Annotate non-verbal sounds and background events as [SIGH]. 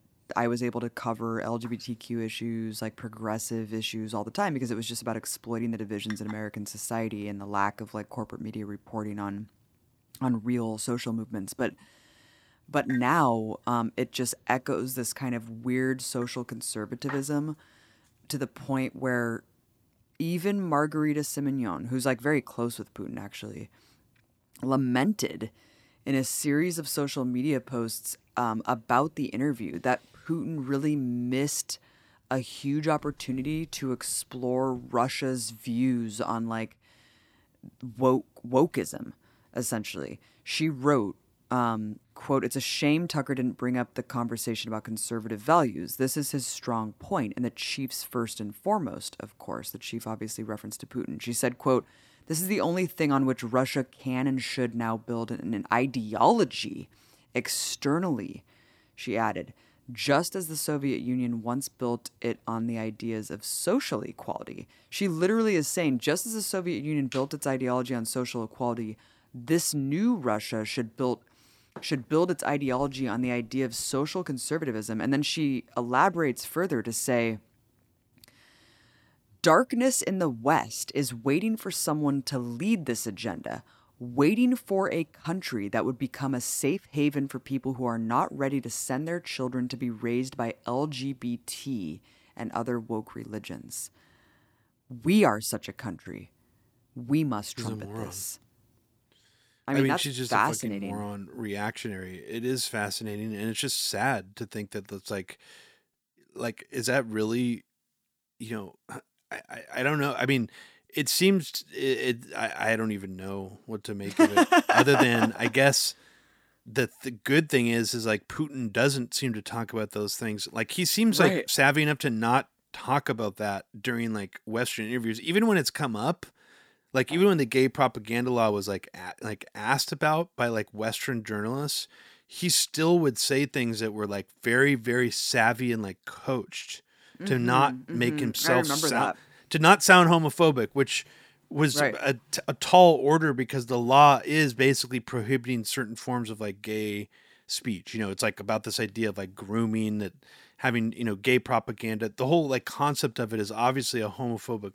I was able to cover LGBTQ issues, like progressive issues, all the time because it was just about exploiting the divisions in American society and the lack of like corporate media reporting on on real social movements. But but now um, it just echoes this kind of weird social conservatism. To the point where, even Margarita Simonyan, who's like very close with Putin actually, lamented in a series of social media posts um, about the interview that Putin really missed a huge opportunity to explore Russia's views on like woke wokeism. Essentially, she wrote. Um, quote, it's a shame Tucker didn't bring up the conversation about conservative values. This is his strong point. And the chief's first and foremost, of course, the chief obviously referenced to Putin. She said, quote, this is the only thing on which Russia can and should now build an, an ideology externally. She added, just as the Soviet Union once built it on the ideas of social equality. She literally is saying, just as the Soviet Union built its ideology on social equality, this new Russia should build. Should build its ideology on the idea of social conservatism. And then she elaborates further to say Darkness in the West is waiting for someone to lead this agenda, waiting for a country that would become a safe haven for people who are not ready to send their children to be raised by LGBT and other woke religions. We are such a country. We must trumpet this. I mean, I mean she's just a fucking moron reactionary. It is fascinating. And it's just sad to think that that's like, like, is that really, you know, I, I, I don't know. I mean, it seems it, it I, I don't even know what to make of it [LAUGHS] other than I guess that the good thing is, is like Putin doesn't seem to talk about those things. Like he seems right. like savvy enough to not talk about that during like Western interviews, even when it's come up. Like even when the gay propaganda law was like a- like asked about by like Western journalists, he still would say things that were like very very savvy and like coached to mm-hmm, not mm-hmm. make himself sa- to not sound homophobic, which was right. a t- a tall order because the law is basically prohibiting certain forms of like gay speech. You know, it's like about this idea of like grooming that having you know gay propaganda. The whole like concept of it is obviously a